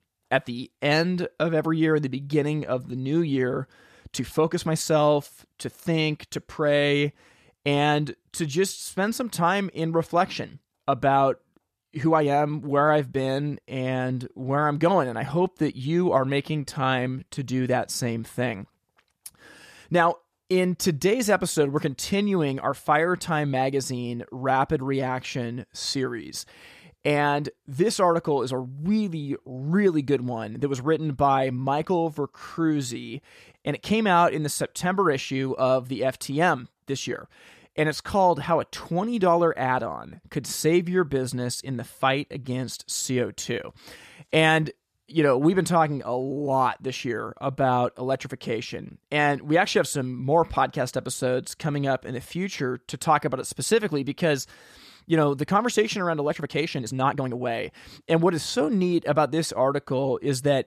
at the end of every year, the beginning of the new year, to focus myself, to think, to pray, and to just spend some time in reflection about who I am, where I've been, and where I'm going. And I hope that you are making time to do that same thing. Now, in today's episode, we're continuing our FireTime Magazine Rapid Reaction series, and this article is a really, really good one that was written by Michael Vercruzzi. and it came out in the September issue of the FTM this year, and it's called "How a Twenty Dollar Add On Could Save Your Business in the Fight Against CO2," and. You know, we've been talking a lot this year about electrification. And we actually have some more podcast episodes coming up in the future to talk about it specifically because, you know, the conversation around electrification is not going away. And what is so neat about this article is that